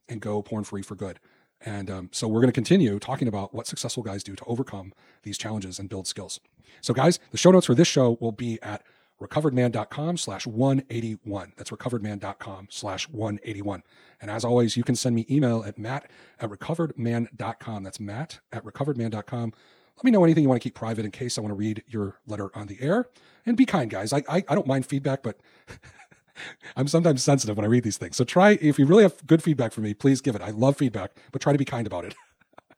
and go porn free for good. And um, so we're going to continue talking about what successful guys do to overcome these challenges and build skills. So, guys, the show notes for this show will be at recoveredman.com slash 181 that's recoveredman.com slash 181 and as always you can send me email at matt at recoveredman.com that's matt at recoveredman.com let me know anything you want to keep private in case i want to read your letter on the air and be kind guys i i, I don't mind feedback but I 'm sometimes sensitive when I read these things, so try if you really have good feedback for me, please give it. I love feedback, but try to be kind about it.